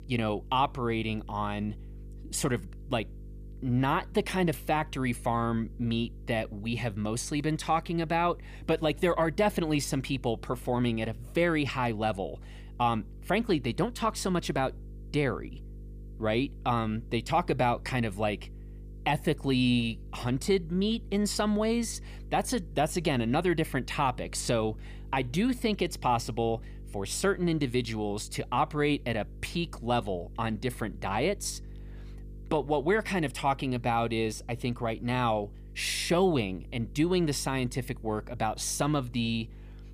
you know, operating on sort of like not the kind of factory farm meat that we have mostly been talking about, but like there are definitely some people performing at a very high level. Um, frankly, they don't talk so much about dairy, right? Um, they talk about kind of like ethically hunted meat in some ways. That's a that's again another different topic. So I do think it's possible for certain individuals to operate at a peak level on different diets. But what we're kind of talking about is, I think right now, showing and doing the scientific work about some of the,